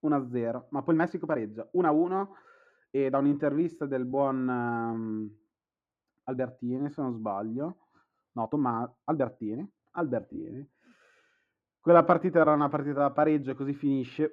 1-0, ma poi il Messico pareggia, 1-1 e da un'intervista del buon um, Albertini, se non sbaglio. No, Tomà Albertini, Albertini. Quella partita era una partita da pareggio e così finisce